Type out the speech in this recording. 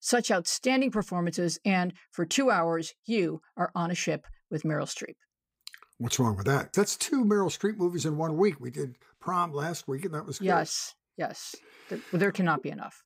Such outstanding performances. And for two hours, you are on a ship with Meryl Streep what's wrong with that that's two meryl streep movies in one week we did prom last week and that was good yes yes there cannot be enough